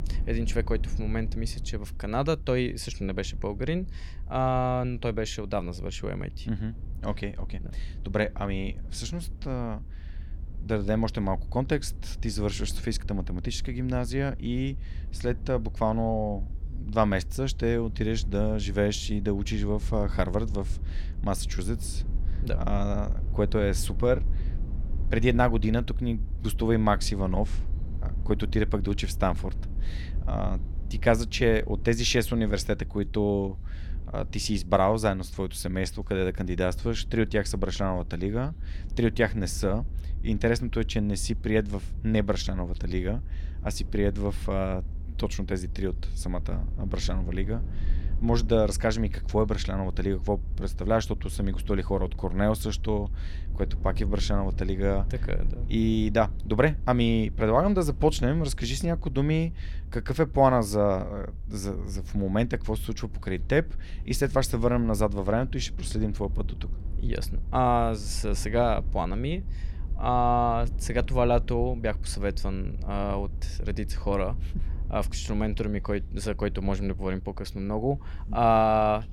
един човек, който в момента мисля, че е в Канада. Той също не беше българин, а, но той беше отдавна завършил MIT. Окей, mm-hmm. окей. Okay, okay. да. Добре, ами всъщност. Да дадем още малко контекст. Ти завършваш Софийската математическа гимназия и след буквално два месеца ще отидеш да живееш и да учиш в Харвард, в Масачузетс, да. което е супер. Преди една година тук ни гостува и Макс Иванов, който отиде пък да учи в Станфорд. Ти каза, че от тези 6 университета, които. Ти си избрал заедно с твоето семейство, къде да кандидатстваш. Три от тях са Бращанова лига, три от тях не са. Интересното е, че не си приед в не лига, а си приед в точно тези три от самата Брашанова лига. Може да разкажем и какво е Бръшляновата лига, какво представлява, защото са ми гостоли хора от Корнео също, което пак е в Бръшляновата лига. Така е, да. И да, добре, ами предлагам да започнем. Разкажи си някои думи какъв е плана за, за, за в момента, какво се случва покрай теб и след това ще се върнем назад във времето и ще проследим твоя път до тук. Ясно. А за сега плана ми а, сега това лято бях посъветван а, от редица хора в инструментариум, за който можем да говорим по-късно много. А,